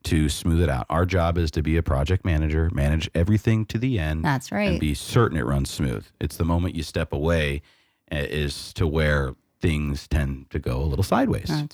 to smooth it out. Our job is to be a project manager, manage everything to the end. That's right. And be certain it runs smooth. It's the moment you step away, is to where things tend to go a little sideways,